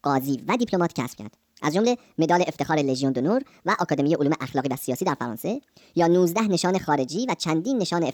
قاضی و دیپلمات کسب کرد. از جمله مدال افتخار لژیون دونور و آکادمی علوم اخلاقی و سیاسی در فرانسه یا 19 نشان خارجی و چندین نشان